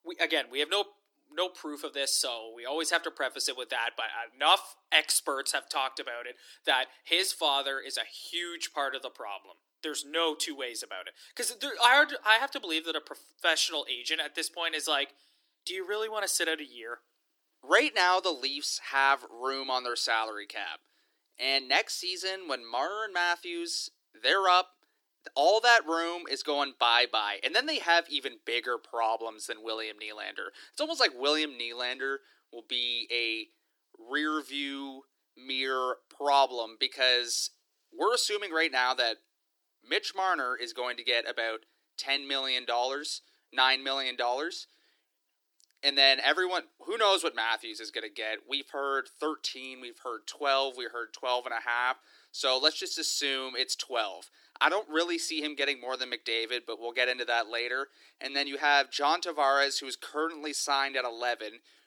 we again, we have no no proof of this so we always have to preface it with that but enough experts have talked about it that his father is a huge part of the problem there's no two ways about it because I have to believe that a professional agent at this point is like do you really want to sit out a year right now the Leafs have room on their salary cap and next season when Marner and Matthews they're up all that room is going bye bye. And then they have even bigger problems than William Nylander. It's almost like William Nylander will be a rear view mirror problem because we're assuming right now that Mitch Marner is going to get about $10 million, $9 million. And then everyone, who knows what Matthews is going to get? We've heard 13, we've heard 12, we heard 12 and a half. So let's just assume it's 12. I don't really see him getting more than McDavid, but we'll get into that later. And then you have John Tavares who's currently signed at 11,